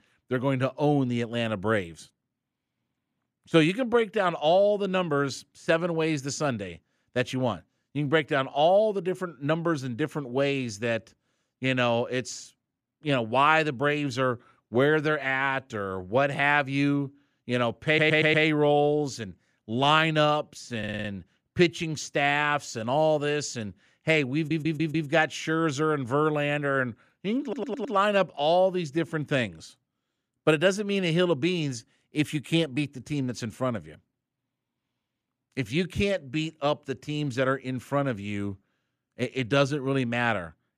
they're going to own the Atlanta Braves. So, you can break down all the numbers seven ways to Sunday that you want. You can break down all the different numbers in different ways that, you know, it's, you know, why the Braves are where they're at or what have you, you know, payrolls and lineups and pitching staffs and all this. And, hey, we've got Scherzer and Verlander. And you can line up all these different things. But it doesn't mean a hill of beans if you can't beat the team that's in front of you if you can't beat up the teams that are in front of you it doesn't really matter